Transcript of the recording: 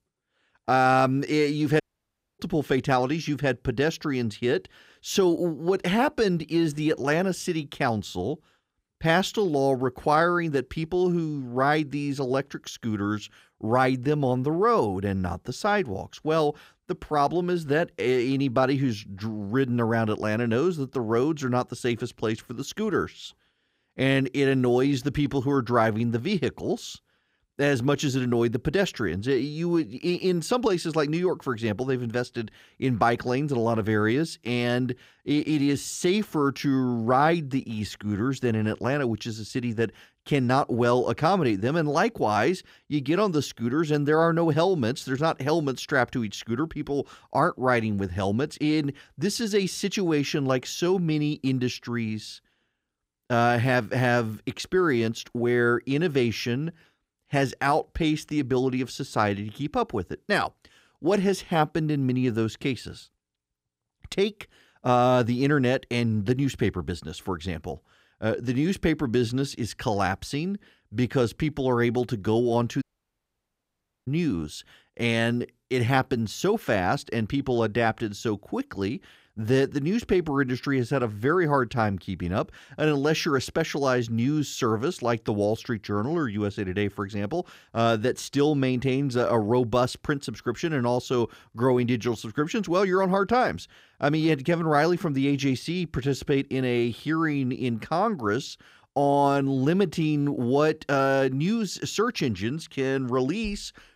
Um, it, you've had multiple fatalities. You've had pedestrians hit. So, what happened is the Atlanta City Council passed a law requiring that people who ride these electric scooters ride them on the road and not the sidewalks. Well, the problem is that anybody who's ridden around Atlanta knows that the roads are not the safest place for the scooters. And it annoys the people who are driving the vehicles. As much as it annoyed the pedestrians, you would, in some places like New York, for example, they've invested in bike lanes in a lot of areas, and it, it is safer to ride the e-scooters than in Atlanta, which is a city that cannot well accommodate them. And likewise, you get on the scooters, and there are no helmets. There's not helmets strapped to each scooter. People aren't riding with helmets. In this is a situation like so many industries uh, have have experienced, where innovation. Has outpaced the ability of society to keep up with it. Now, what has happened in many of those cases? Take uh, the internet and the newspaper business, for example. Uh, the newspaper business is collapsing because people are able to go onto news. And it happened so fast and people adapted so quickly. That the newspaper industry has had a very hard time keeping up. And unless you're a specialized news service like the Wall Street Journal or USA Today, for example, uh, that still maintains a a robust print subscription and also growing digital subscriptions, well, you're on hard times. I mean, you had Kevin Riley from the AJC participate in a hearing in Congress on limiting what uh, news search engines can release.